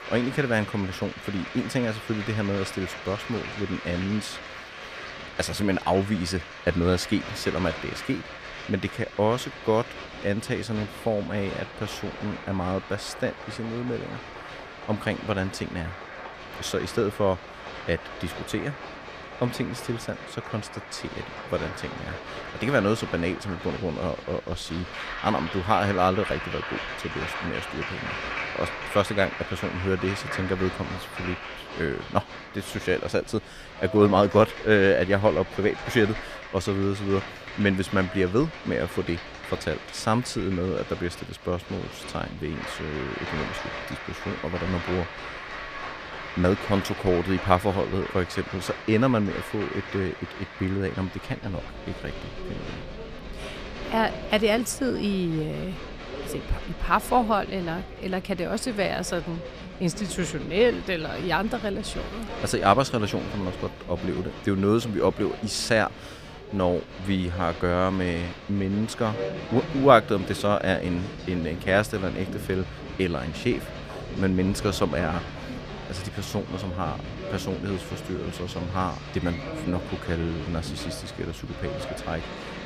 Og egentlig kan det være en kombination, fordi en ting er selvfølgelig det her med at stille spørgsmål ved den andens, altså simpelthen afvise, at noget er sket, selvom at det er sket. Men det kan også godt antage sådan en form af, at personen er meget bestand i sine udmeldinger omkring, hvordan tingene er. Så i stedet for at diskutere om tingens tilstand, så konstaterer de, hvordan tingene er. Og det kan være noget så banalt som i bund og grund at, at, at sige, nej, nej du har heller aldrig rigtig været god til det med at styre pengene og første gang, at personen hører det, så tænker vedkommende selvfølgelig, øh, nå, det socialt også er socialt altid, gået meget godt, øh, at jeg holder privatbudgettet, og så videre, så videre. Men hvis man bliver ved med at få det fortalt, samtidig med, at der bliver stillet spørgsmålstegn ved ens økonomiske disposition, og hvordan man bruger madkontokortet i parforholdet, for eksempel, så ender man med at få et, et, et billede af, om det kan jeg nok ikke rigtig finde ud af. Er, er det altid i... Øh altså i, parforhold, eller, eller kan det også være sådan institutionelt, eller i andre relationer? Altså i arbejdsrelationer kan man også godt opleve det. Det er jo noget, som vi oplever især, når vi har at gøre med mennesker, u- uagtet om det så er en, en, en kæreste, eller en ægtefælle, eller en chef, men mennesker, som er altså de personer, som har personlighedsforstyrrelser, som har det, man nok kunne kalde narcissistiske eller psykopatiske træk,